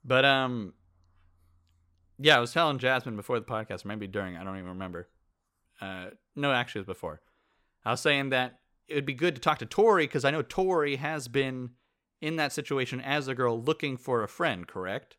But um. Yeah, I was telling Jasmine before the podcast, maybe during, I don't even remember. Uh, no, actually it was before. I was saying that it would be good to talk to Tori because I know Tori has been in that situation as a girl looking for a friend, correct?